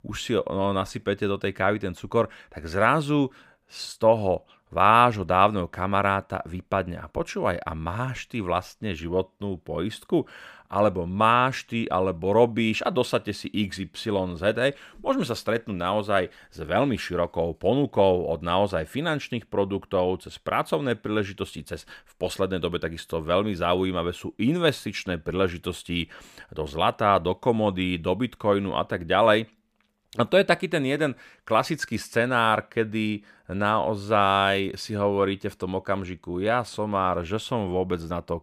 už si no, nasypete do tej kávy, ten cukor, tak zrazu z toho vášho dávneho kamaráta vypadne. A počúvaj, a máš ty vlastne životnú poistku alebo máš ty, alebo robíš a dostate si xy Z. Môžeme sa stretnúť naozaj s veľmi širokou ponukou, od naozaj finančných produktov, cez pracovné príležitosti, cez v poslednej dobe takisto veľmi zaujímavé sú investičné príležitosti do zlata, do komodí, do bitcoinu a tak ďalej. A to je taký ten jeden klasický scenár, kedy naozaj si hovoríte v tom okamžiku, ja som ar, že som vôbec na to